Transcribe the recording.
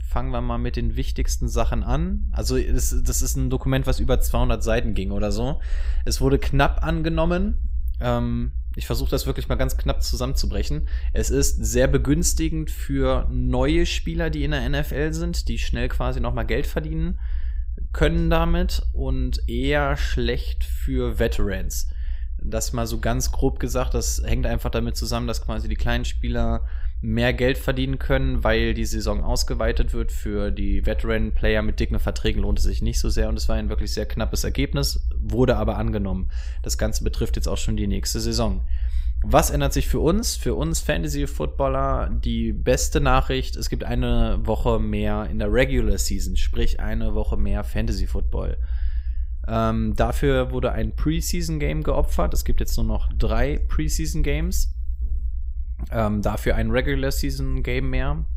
fangen wir mal mit den wichtigsten Sachen an. Also das, das ist ein Dokument, was über 200 Seiten ging oder so. Es wurde knapp angenommen. Ähm, ich versuche das wirklich mal ganz knapp zusammenzubrechen. Es ist sehr begünstigend für neue Spieler, die in der NFL sind, die schnell quasi noch mal Geld verdienen können damit und eher schlecht für Veterans. Das mal so ganz grob gesagt, das hängt einfach damit zusammen, dass quasi die kleinen Spieler mehr Geld verdienen können, weil die Saison ausgeweitet wird. Für die Veteran-Player mit dicken Verträgen lohnt es sich nicht so sehr und es war ein wirklich sehr knappes Ergebnis, wurde aber angenommen. Das Ganze betrifft jetzt auch schon die nächste Saison. Was ändert sich für uns? Für uns Fantasy-Footballer die beste Nachricht: es gibt eine Woche mehr in der Regular-Season, sprich eine Woche mehr Fantasy-Football. Ähm, dafür wurde ein Preseason Game geopfert. Es gibt jetzt nur noch drei Preseason Games. Ähm, dafür ein Regular Season Game mehr.